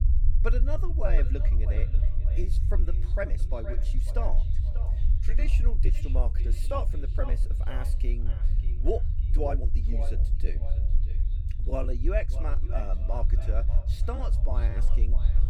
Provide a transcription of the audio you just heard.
But another way of looking at it is from the premise by which you start. Traditional digital marketers start from the premise of asking, what do I want the user to do? While a UX ma- uh, marketer starts by asking,